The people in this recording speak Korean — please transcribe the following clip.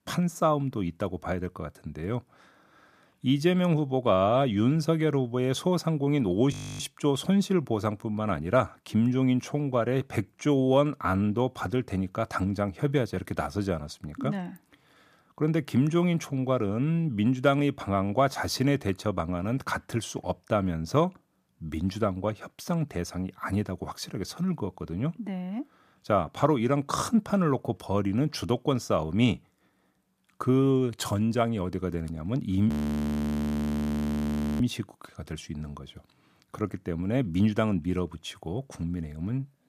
싸움도 있다고 봐야 될것 같은데요. 이재명 후보가 윤석열 후보의 소상공인 50조 손실보상뿐만 아니라 김종인 총괄의 100조 원 안도 받을 테니까 당장 협의하자 이렇게 나서지 않았습니까? 네. 그런데 김종인 총괄은 민주당의 방안과 자신의 대처 방안은 같을 수 없다면서 민주당과 협상 대상이 아니다고 확실하게 선을 그었거든요. 네. 자, 바로 이런 큰 판을 놓고 벌이는 주도권 싸움이 그 전장이 어디가 되느냐면 하 임시 국회가 될수 있는 거죠. 그렇기 때문에 민주당은 밀어붙이고 국민의힘은